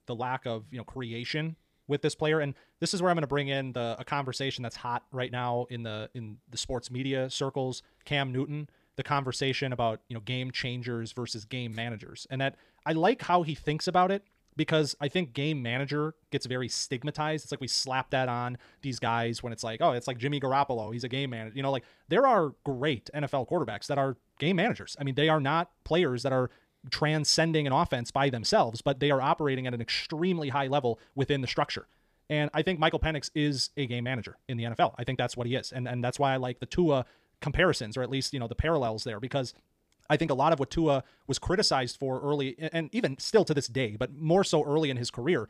the lack of you know creation with this player and this is where I'm gonna bring in the a conversation that's hot right now in the in the sports media circles Cam Newton the conversation about you know game changers versus game managers and that I like how he thinks about it because I think game manager gets very stigmatized. It's like we slap that on these guys when it's like oh it's like Jimmy Garoppolo he's a game manager you know like there are great NFL quarterbacks that are game managers i mean they are not players that are transcending an offense by themselves but they are operating at an extremely high level within the structure and i think Michael Penix is a game manager in the NFL i think that's what he is and and that's why i like the Tua Comparisons, or at least, you know, the parallels there, because I think a lot of what Tua was criticized for early and even still to this day, but more so early in his career.